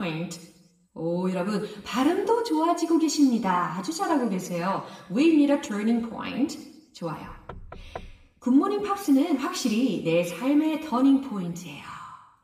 오 여러분 발음도 좋아지고 계십니다. 아주 잘하고 계세요. We need a turning point. 좋아요. 굿모닝 팝스는 확실히 내 삶의 터닝 포인트예요.